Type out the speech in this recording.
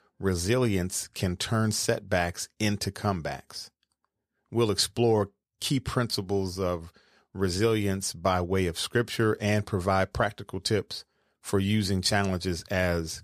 resilience can turn setbacks into comebacks we'll explore key principles of Resilience by way of scripture and provide practical tips for using challenges as